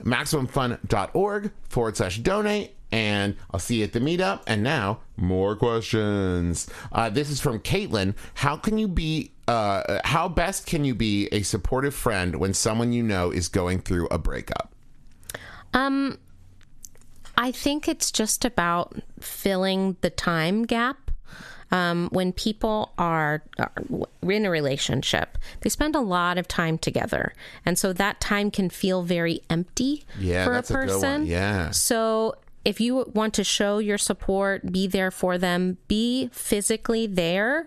maximumfund.org forward slash donate and i'll see you at the meetup and now more questions uh, this is from caitlin how can you be uh, how best can you be a supportive friend when someone you know is going through a breakup? Um, I think it's just about filling the time gap. Um, when people are in a relationship, they spend a lot of time together, and so that time can feel very empty yeah, for that's a person. A good one. Yeah. So if you want to show your support, be there for them, be physically there.